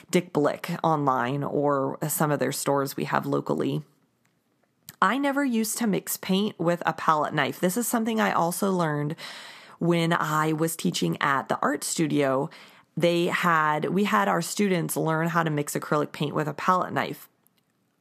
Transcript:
dick blick online or some of their stores we have locally I never used to mix paint with a palette knife. This is something I also learned when I was teaching at the art studio. They had we had our students learn how to mix acrylic paint with a palette knife.